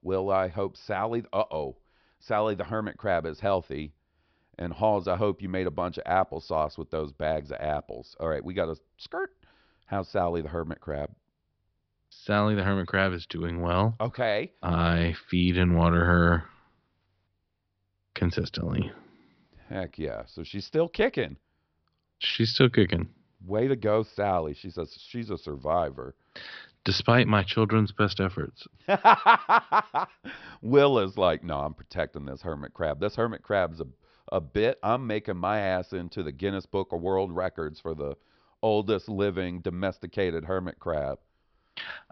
Will, I hope Sally. Th- uh oh, Sally the hermit crab is healthy. And Halls, I hope you made a bunch of applesauce with those bags of apples. All right, we got a skirt. How's Sally the hermit crab? Sally the hermit crab is doing well. Okay. I feed and water her consistently. Heck yeah. So she's still kicking. She's still kicking. Way to go, Sally. She says she's a survivor. Despite my children's best efforts. Will is like, no, I'm protecting this hermit crab. This hermit Crab is a. A bit, I'm making my ass into the Guinness Book of World Records for the oldest living domesticated hermit crab.